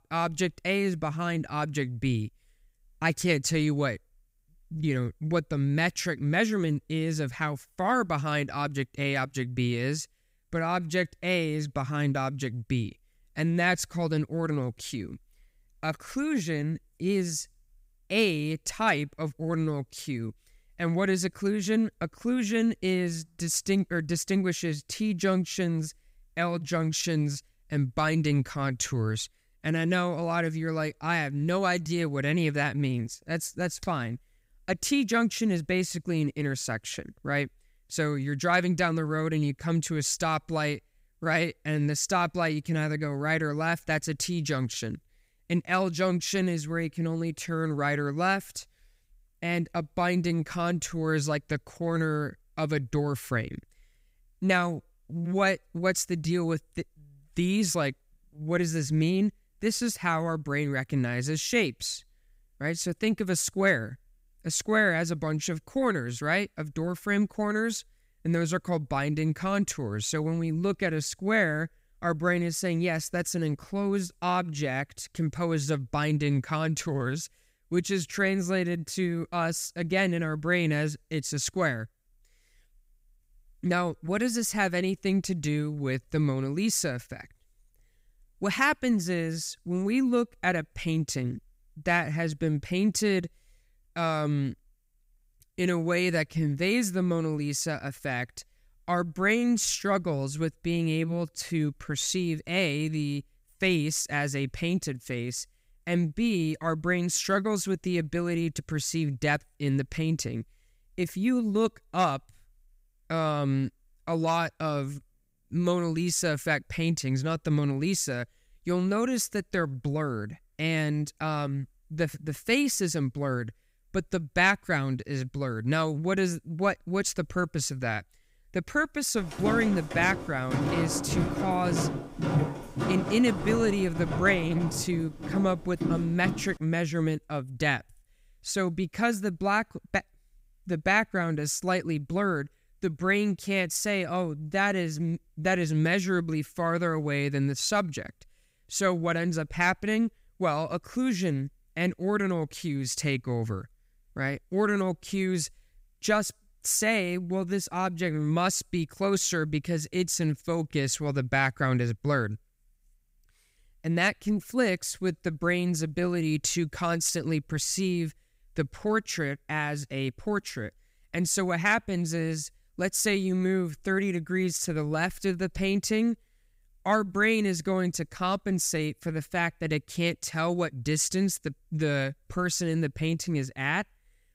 object. A is behind object B. I can't tell you what. You know what the metric measurement is of how far behind object A object B is, but object A is behind object B, and that's called an ordinal cue. Occlusion is a type of ordinal cue, and what is occlusion? Occlusion is distinct or distinguishes T junctions, L junctions, and binding contours. And I know a lot of you are like, I have no idea what any of that means. That's that's fine. A T junction is basically an intersection, right? So you're driving down the road and you come to a stoplight, right? And the stoplight you can either go right or left, that's a T junction. An L junction is where you can only turn right or left. And a binding contour is like the corner of a door frame. Now, what what's the deal with th- these like what does this mean? This is how our brain recognizes shapes. Right? So think of a square. A square has a bunch of corners, right? Of door frame corners. And those are called binding contours. So when we look at a square, our brain is saying, yes, that's an enclosed object composed of binding contours, which is translated to us again in our brain as it's a square. Now, what does this have anything to do with the Mona Lisa effect? What happens is when we look at a painting that has been painted. Um, in a way that conveys the Mona Lisa effect, our brain struggles with being able to perceive a, the face as a painted face, and B, our brain struggles with the ability to perceive depth in the painting. If you look up um a lot of Mona Lisa effect paintings, not the Mona Lisa, you'll notice that they're blurred, and um the the face isn't blurred. But the background is blurred. Now what is, what, what's the purpose of that? The purpose of blurring the background is to cause an inability of the brain to come up with a metric measurement of depth. So because the black ba- the background is slightly blurred, the brain can't say, "Oh, that is, that is measurably farther away than the subject." So what ends up happening? Well, occlusion and ordinal cues take over. Right? Ordinal cues just say, well, this object must be closer because it's in focus while the background is blurred. And that conflicts with the brain's ability to constantly perceive the portrait as a portrait. And so, what happens is, let's say you move 30 degrees to the left of the painting, our brain is going to compensate for the fact that it can't tell what distance the, the person in the painting is at.